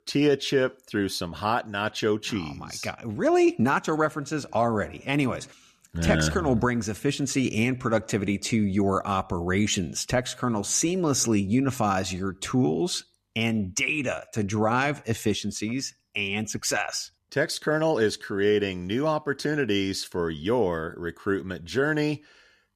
chip through some hot nacho cheese. Oh my god, really? Nacho references already. Anyways. Uh. TextKernel brings efficiency and productivity to your operations. TextKernel seamlessly unifies your tools and data to drive efficiencies and success. TextKernel is creating new opportunities for your recruitment journey,